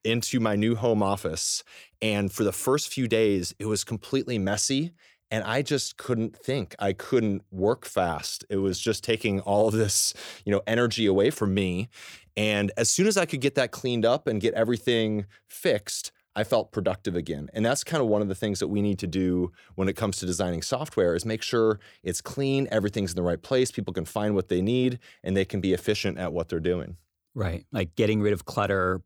into my new home office, and for the first few days it was completely messy and I just couldn't think. I couldn't work fast. It was just taking all of this, you know, energy away from me. And as soon as I could get that cleaned up and get everything fixed, I felt productive again. And that's kind of one of the things that we need to do when it comes to designing software is make sure it's clean, everything's in the right place, people can find what they need and they can be efficient at what they're doing. Right. Like getting rid of clutter,